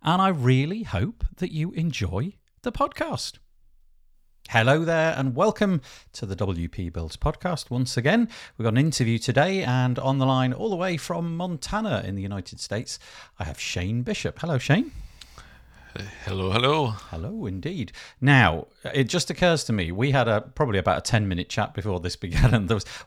And I really hope that you enjoy the podcast. Hello there, and welcome to the WP Builds podcast. Once again, we've got an interview today, and on the line, all the way from Montana in the United States, I have Shane Bishop. Hello, Shane hello hello hello indeed now it just occurs to me we had a probably about a 10 minute chat before this began mm-hmm. and there was